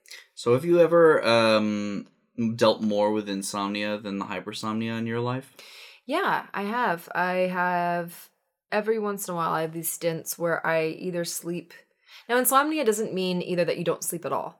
So have you ever um, dealt more with insomnia than the hypersomnia in your life? Yeah, I have. I have every once in a while, I have these stints where I either sleep. Now, insomnia doesn't mean either that you don't sleep at all.